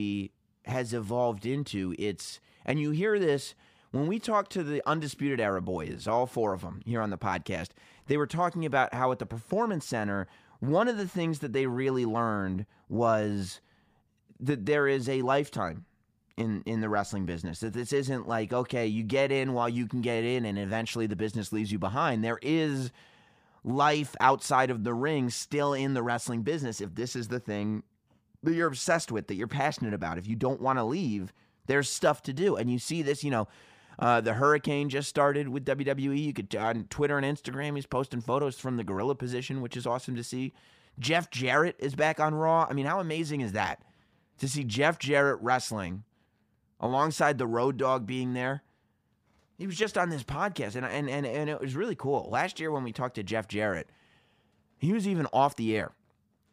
has evolved into it's, and you hear this when we talk to the undisputed Arab boys, all four of them here on the podcast. They were talking about how at the performance center, one of the things that they really learned was that there is a lifetime in in the wrestling business. That this isn't like okay, you get in while you can get in, and eventually the business leaves you behind. There is life outside of the ring still in the wrestling business. If this is the thing. That you're obsessed with, that you're passionate about. If you don't want to leave, there's stuff to do. And you see this, you know, uh, the hurricane just started with WWE. You could on Twitter and Instagram, he's posting photos from the gorilla position, which is awesome to see. Jeff Jarrett is back on Raw. I mean, how amazing is that to see Jeff Jarrett wrestling alongside the road dog being there? He was just on this podcast. and and And, and it was really cool. Last year, when we talked to Jeff Jarrett, he was even off the air.